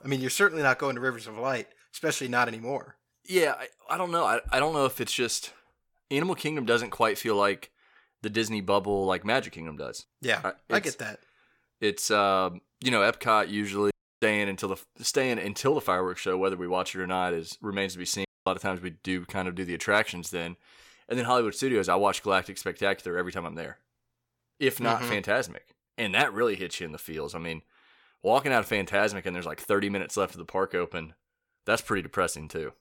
I mean, you're certainly not going to Rivers of Light, especially not anymore. Yeah, I, I don't know. I, I don't know if it's just Animal Kingdom doesn't quite feel like the Disney bubble like Magic Kingdom does. Yeah, it's, I get that. It's um, you know, Epcot usually staying until the staying until the fireworks show, whether we watch it or not, is remains to be seen. lot of times we do kind of do the attractions then, and then Hollywood Studios. I watch Galactic Spectacular every time I'm there, if not mm-hmm. Fantasmic. And that really hits you in the feels. I mean, walking out of Fantasmic and there's like 30 minutes left of the park open, that's pretty depressing too.